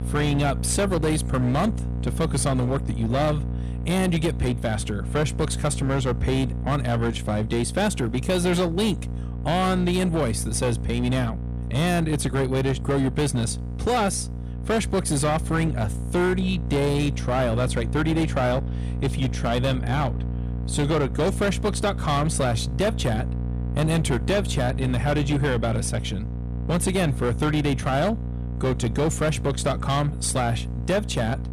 freeing up several days per month to focus on the work that you love, and you get paid faster. Freshbooks customers are paid on average 5 days faster because there's a link on the invoice that says pay me now. And it's a great way to grow your business. Plus, Freshbooks is offering a 30-day trial. That's right, 30-day trial if you try them out. So go to gofreshbooks.com/devchat and enter DevChat in the How Did You Hear About Us section. Once again, for a 30 day trial, go to gofreshbooks.com slash Dev Chat